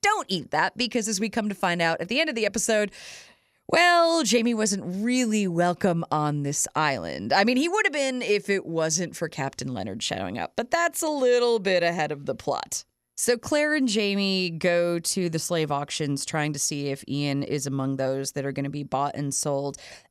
don't eat that because, as we come to find out at the end of the episode, well, Jamie wasn't really welcome on this island. I mean, he would have been if it wasn't for Captain Leonard showing up, but that's a little bit ahead of the plot. So Claire and Jamie go to the slave auctions trying to see if Ian is among those that are going to be bought and sold.